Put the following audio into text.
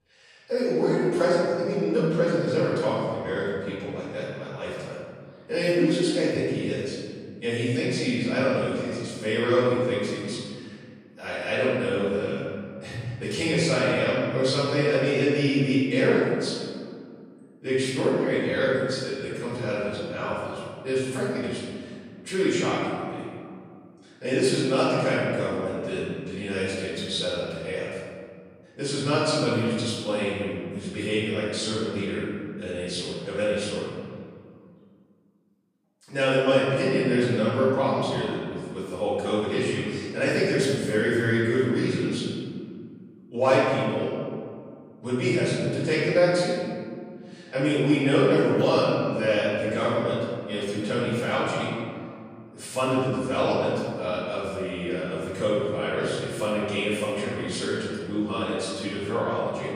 I mean, where do presidents, I mean, no president has ever talked to the American people like that in my lifetime. I mean, who does this guy think he is? Yeah, you know, he thinks he's—I don't know—he thinks he's Pharaoh. He thinks he's—I I don't know—the the king of Siam or something. I mean, the the arrogance, the extraordinary arrogance that that comes out of his mouth is is frankly just truly shocking to me. I mean, this is not the kind of government that the United States was set up to have. This is not somebody who's displaying who, who's behaving like a servant leader of any sort of any sort. Now, in my opinion, there's a number of problems here that with with the whole COVID issue, and I think there's some very, very good reasons why people would be hesitant to take the vaccine. I mean, we know number one that the government, you know, through Tony Fauci, funded the development uh, of the uh, of the COVID virus. They funded gain of function research at the Wuhan Institute of Virology.